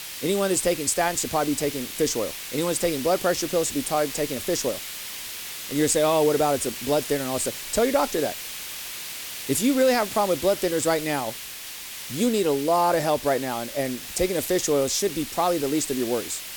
anyone that's taking statin should probably be taking fish oil anyone that's taking blood pressure pills should be probably taking a fish oil and you're gonna say oh what about it? it's a blood thinner and all this stuff tell your doctor that if you really have a problem with blood thinners right now you need a lot of help right now and, and taking a fish oil should be probably the least of your worries